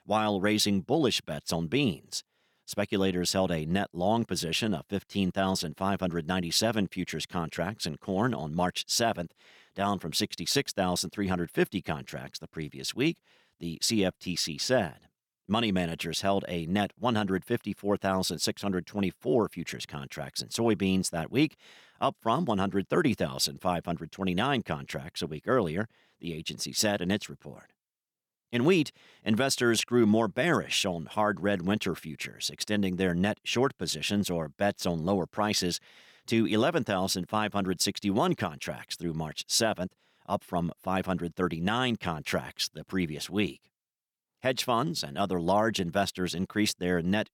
while raising bullish bets on beans. Speculators held a net long position of 15,597 futures contracts in corn on March 7, down from 66,350 contracts the previous week, the CFTC said. Money managers held a net 154,624 futures contracts in soybeans that week, up from 130,529 contracts a week earlier, the agency said in its report in wheat investors grew more bearish on hard red winter futures extending their net short positions or bets on lower prices to 11,561 contracts through March 7th up from 539 contracts the previous week Hedge funds and other large investors increased their net